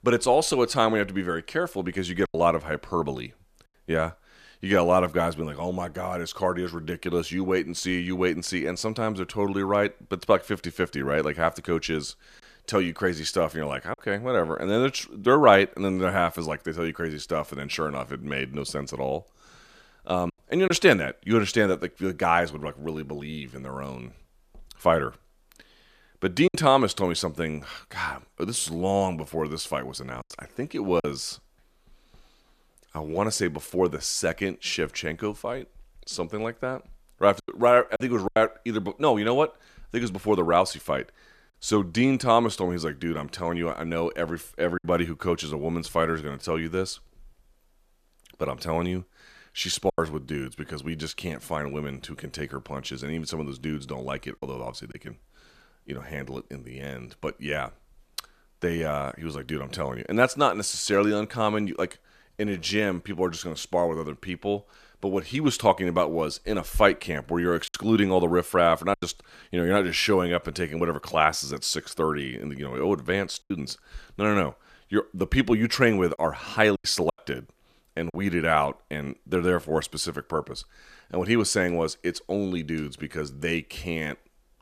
But it's also a time when you have to be very careful because you get a lot of hyperbole. Yeah? You get a lot of guys being like, oh my God, his cardio is ridiculous. You wait and see, you wait and see. And sometimes they're totally right, but it's like 50-50, right? Like half the coaches tell you crazy stuff and you're like, okay, whatever. And then they're, they're right, and then the half is like, they tell you crazy stuff and then sure enough, it made no sense at all. Um, and you understand that you understand that the, the guys would like really believe in their own fighter, but Dean Thomas told me something, God, this is long before this fight was announced. I think it was, I want to say before the second Shevchenko fight, something like that, right, after, right? I think it was right either. No, you know what? I think it was before the Rousey fight. So Dean Thomas told me, he's like, dude, I'm telling you, I know every, everybody who coaches a woman's fighter is going to tell you this, but I'm telling you. She spars with dudes because we just can't find women who can take her punches. And even some of those dudes don't like it, although obviously they can, you know, handle it in the end. But yeah. They uh, he was like, dude, I'm telling you. And that's not necessarily uncommon. You, like in a gym, people are just gonna spar with other people. But what he was talking about was in a fight camp where you're excluding all the riffraff, or not just you know, you're not just showing up and taking whatever classes at six thirty and you know, oh advanced students. No, no, no. you the people you train with are highly selected and weed it out and they're there for a specific purpose and what he was saying was it's only dudes because they can't